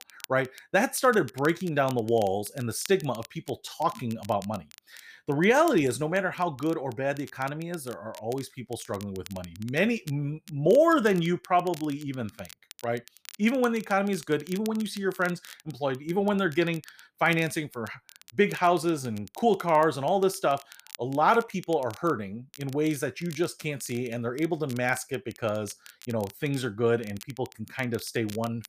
right? That started breaking down the walls and the stigma of people talking about money. The reality is, no matter how good or bad the economy is, there are always people struggling with money, many more than you probably even think, right? Even when the economy is good, even when you see your friends employed, even when they're getting financing for big houses and cool cars and all this stuff a lot of people are hurting in ways that you just can't see and they're able to mask it because you know things are good and people can kind of stay one